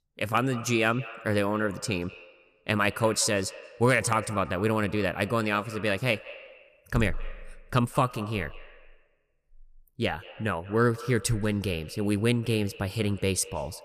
if i'm the gm or the owner of the team and my coach says we're going to talk about that we don't want to do that i go in the office and be like hey come here come fucking here yeah no we're here to win games and we win games by hitting baseballs